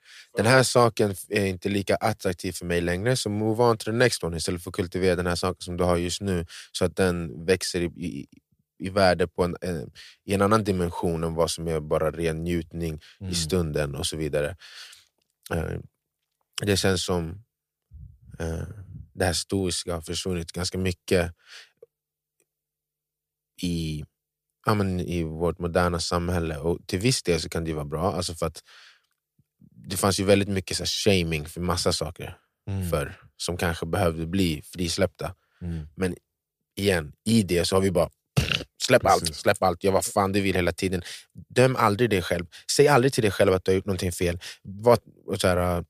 Den här saken är inte lika attraktiv för mig längre, så move on to the next one. istället för att kultivera den här saken som du har just nu. Så att den växer i, i i värde på en, en, i en annan dimension än vad som är bara ren njutning mm. i stunden. och så vidare. Uh, det känns som uh, det här stoiska har försvunnit ganska mycket i, ja, men, i vårt moderna samhälle. Och till viss del så kan det vara bra, alltså för att det fanns ju väldigt mycket så här, shaming för massa saker mm. för, som kanske behövde bli frisläppta. Mm. Men igen, i det så har vi bara Släpp precis. allt, släpp allt, ja vad fan du vill hela tiden. Döm aldrig dig själv. Säg aldrig till dig själv att du har gjort något fel.